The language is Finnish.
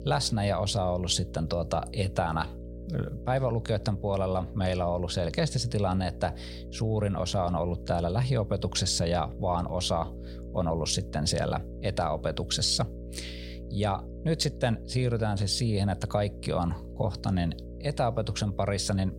läsnä ja osa on ollut sitten tuota etänä päivälukijoiden puolella meillä on ollut selkeästi se tilanne, että suurin osa on ollut täällä lähiopetuksessa ja vaan osa on ollut sitten siellä etäopetuksessa. Ja nyt sitten siirrytään se siis siihen, että kaikki on kohta niin etäopetuksen parissa, niin